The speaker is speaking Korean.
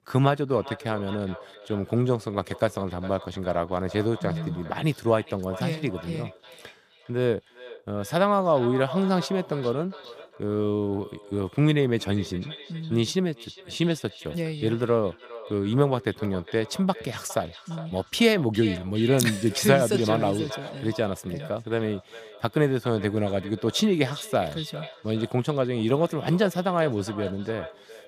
그마저도 어떻게 하면은 좀 공정성과 객관성을 담보할 것인가라고 하는 제도적 장애들이 음. 많이 들어와 있던 건 사실이거든요. 네. 네. 근런데 어, 사당화가 오히려 항상 심했던 거는 그 국민의힘의 전신이 음. 심했었죠. 예, 예. 예를 들어, 그 이명박 대통령 때 친박계 학살, 음. 뭐 피해 목요일, 뭐 이런 이제 기사들이 많 나오고 예. 그랬지 않았습니까? 예. 그다음에 박근혜 대통령 되고 나가지고 또 친위계 학살, 그렇죠. 뭐 이제 공천 과정에 이런 것들을 완전 사당화의 모습이었는데